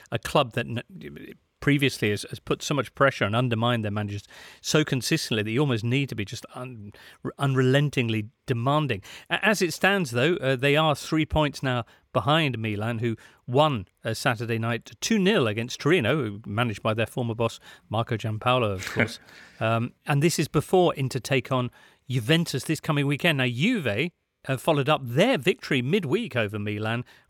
a club that n- previously has, has put so much pressure and undermined their managers so consistently that you almost need to be just un, unrelentingly demanding. As it stands, though, uh, they are three points now behind Milan, who won a Saturday night 2 0 against Torino, managed by their former boss Marco Giampaolo, of course. um, and this is before Inter take on Juventus this coming weekend. Now, Juve followed up their victory midweek over Milan